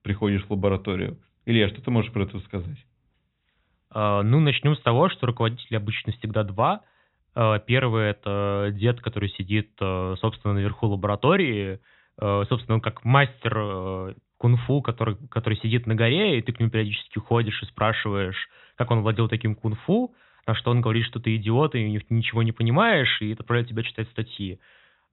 приходишь в лабораторию. Илья, что ты можешь про это сказать? — Ну, начнем с того, что руководителей обычно всегда два. Первый — это дед, который сидит, собственно, наверху лаборатории собственно он как мастер кунфу, который который сидит на горе, и ты к нему периодически ходишь и спрашиваешь, как он владел таким кунфу, на что он говорит, что ты идиот и ничего не понимаешь и это отправляет тебя читать статьи.